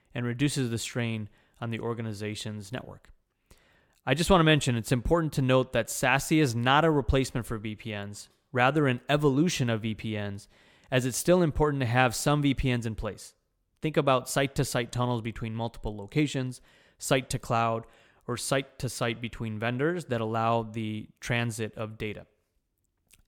and reduces the strain on the organization's network. I just want to mention it's important to note that SASE is not a replacement for VPNs, rather, an evolution of VPNs, as it's still important to have some VPNs in place. Think about site to site tunnels between multiple locations, site to cloud. Or site to site between vendors that allow the transit of data.